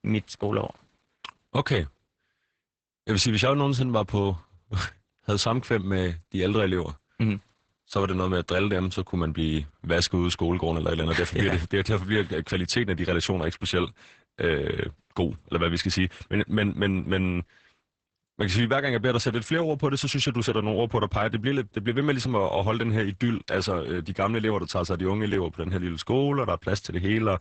mit skoleår. Okay. Jeg vil sige, hvis jeg jo nogensinde var på, havde samkvemt med de ældre elever, mm-hmm. så var det noget med at drille dem, så kunne man blive vasket ud af skolegården eller et eller andet. Derfor bliver, ja. det, derfor bliver kvaliteten af de relationer ikke specielt øh, god, eller hvad vi skal sige. Men, men, men... men man kan sige, at hver gang jeg beder dig at sætte lidt flere ord på det, så synes jeg, at du sætter nogle ord på, der peger. Det bliver, lidt, det bliver ved med ligesom at holde den her idyll, altså de gamle elever, der tager sig af de unge elever på den her lille skole, og der er plads til det hele, og